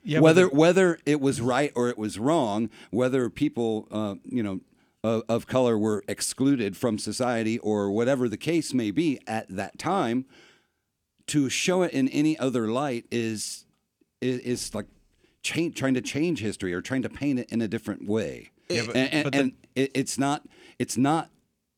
whether the, whether it was right or it was wrong, whether people uh, you know of, of color were excluded from society or whatever the case may be at that time, to show it in any other light is is, is like change, trying to change history or trying to paint it in a different way. Yeah, but, and but the, and it, it's not it's not.